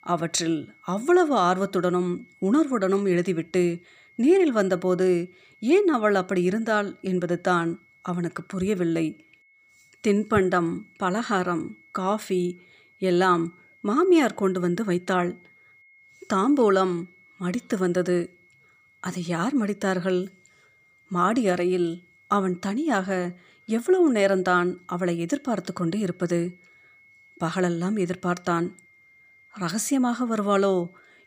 அவற்றில் அவ்வளவு ஆர்வத்துடனும் உணர்வுடனும் எழுதிவிட்டு நேரில் வந்தபோது ஏன் அவள் அப்படி இருந்தாள் என்பது தான் அவனுக்கு புரியவில்லை தின்பண்டம் பலகாரம் காஃபி எல்லாம் மாமியார் கொண்டு வந்து வைத்தாள் தாம்பூலம் மடித்து வந்தது அதை யார் மடித்தார்கள் மாடி அறையில் அவன் தனியாக எவ்வளவு நேரம்தான் அவளை எதிர்பார்த்து கொண்டு இருப்பது பகலெல்லாம் எதிர்பார்த்தான் ரகசியமாக வருவாளோ